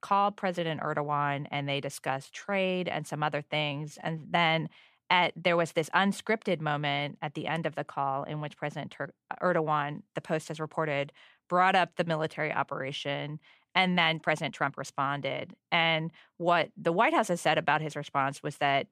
called President Erdogan and they discussed trade and some other things. And then at, there was this unscripted moment at the end of the call in which president Ter- erdogan the post has reported brought up the military operation and then president trump responded and what the white house has said about his response was that